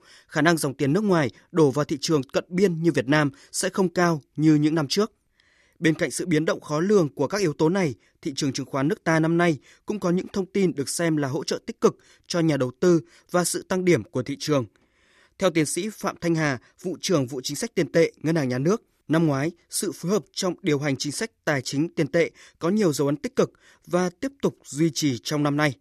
khả năng dòng tiền nước ngoài đổ vào thị trường cận biên như Việt Nam sẽ không cao như những năm trước. Bên cạnh sự biến động khó lường của các yếu tố này, thị trường chứng khoán nước ta năm nay cũng có những thông tin được xem là hỗ trợ tích cực cho nhà đầu tư và sự tăng điểm của thị trường. Theo tiến sĩ Phạm Thanh Hà, vụ trưởng vụ chính sách tiền tệ Ngân hàng Nhà nước, Năm ngoái, sự phù hợp trong điều hành chính sách tài chính tiền tệ có nhiều dấu ấn tích cực và tiếp tục duy trì trong năm nay.